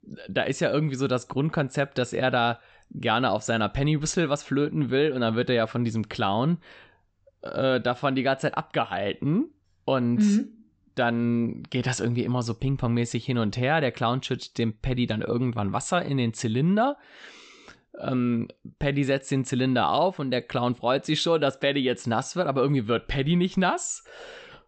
da ist ja irgendwie so das Grundkonzept, dass er da gerne auf seiner Penny Whistle was flöten will. Und dann wird er ja von diesem Clown äh, davon die ganze Zeit abgehalten. Und mhm. dann geht das irgendwie immer so ping mäßig hin und her. Der Clown schützt dem Paddy dann irgendwann Wasser in den Zylinder. Um, Paddy setzt den Zylinder auf und der Clown freut sich schon, dass Paddy jetzt nass wird, aber irgendwie wird Paddy nicht nass